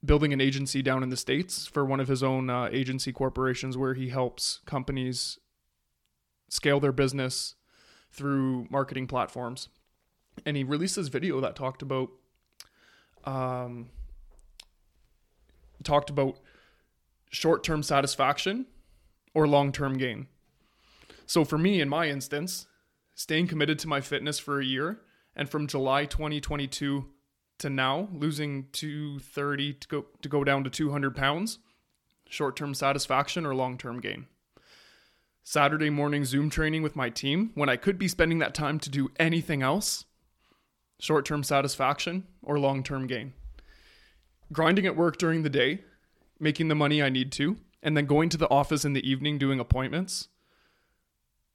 building an agency down in the states for one of his own uh, agency corporations where he helps companies scale their business through marketing platforms and he released this video that talked about um, talked about short-term satisfaction or long-term gain so for me in my instance staying committed to my fitness for a year and from July 2022 to now losing 230 to go, to go down to 200 pounds short-term satisfaction or long-term gain saturday morning zoom training with my team when i could be spending that time to do anything else short-term satisfaction or long-term gain grinding at work during the day making the money i need to and then going to the office in the evening doing appointments